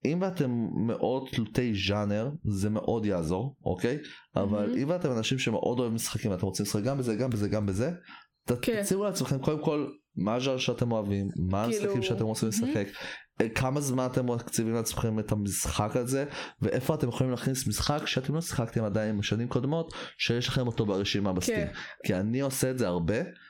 אם אתם מאוד תלותי ז'אנר זה מאוד יעזור אוקיי אבל mm-hmm. אם אתם אנשים שמאוד אוהבים משחקים אתם רוצים לשחק גם בזה גם בזה גם בזה ת- okay. תצהירו okay. לעצמכם קודם כל מה ז'אר שאתם אוהבים מה Kilo... המשחקים שאתם רוצים mm-hmm. לשחק. כמה זמן אתם מקציבים לעצמכם את המשחק הזה ואיפה אתם יכולים להכניס משחק שאתם לא שיחקתם עדיין עם שנים קודמות שיש לכם אותו ברשימה בסטייל okay. כי אני עושה את זה הרבה